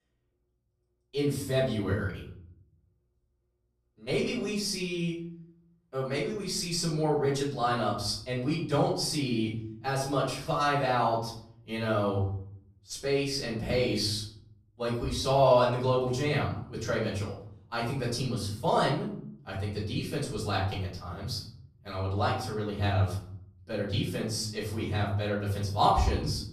in february maybe we see oh, maybe we see some more rigid lineups and we don't see as much five out you know space and pace like we saw in the global jam with trey mitchell i think the team was fun i think the defense was lacking at times and i would like to really have better defense if we have better defensive options